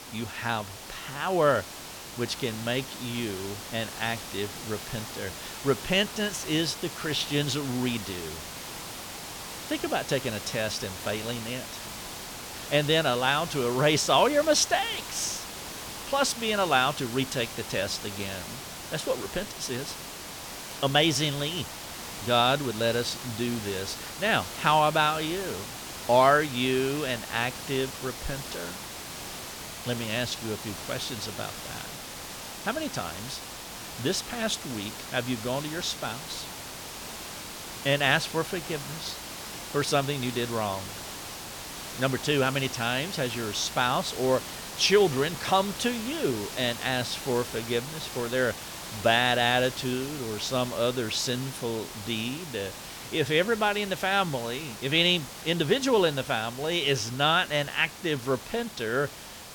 you have power which can make you an active repenter. Repentance is the Christian's redo. Think about taking a test and failing it and then allowed to erase all your mistakes. Plus, being allowed to retake the test again. That's what repentance is. Amazingly, God would let us do this. Now, how about you? Are you an active repenter? Let me ask you a few questions about that. How many times this past week have you gone to your spouse and asked for forgiveness for something you did wrong? Number two, how many times has your spouse or children come to you and ask for forgiveness for their bad attitude or some other sinful deed? If everybody in the family, if any individual in the family is not an active repenter,